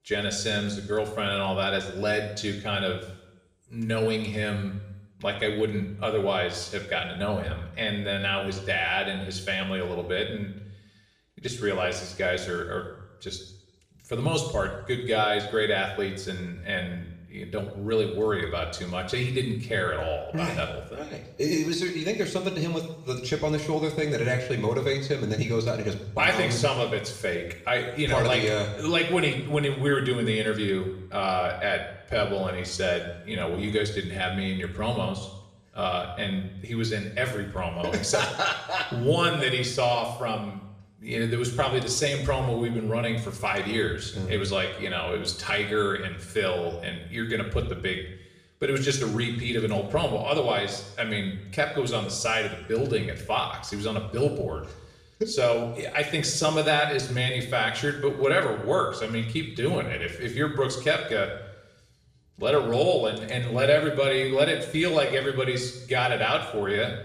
Jenna Sims, the girlfriend, and all that, has led to kind of knowing him like i wouldn't otherwise have gotten to know him and then now his dad and his family a little bit and you just realize these guys are, are just for the most part good guys great athletes and and you don't really worry about too much he didn't care at all about right. that whole thing right it, it was, you think there's something to him with the chip on the shoulder thing that it actually motivates him and then he goes out and he just bombs i think some thing. of it's fake i you part know like the, uh... like when he when he, we were doing the interview uh at Pebble and he said, You know, well, you guys didn't have me in your promos. Uh, and he was in every promo except one that he saw from, you know, that was probably the same promo we've been running for five years. Mm. It was like, you know, it was Tiger and Phil and you're going to put the big, but it was just a repeat of an old promo. Otherwise, I mean, Kepka was on the side of the building at Fox. He was on a billboard. so I think some of that is manufactured, but whatever works, I mean, keep doing it. If, if you're Brooks Kepka, let it roll and, and let everybody, let it feel like everybody's got it out for you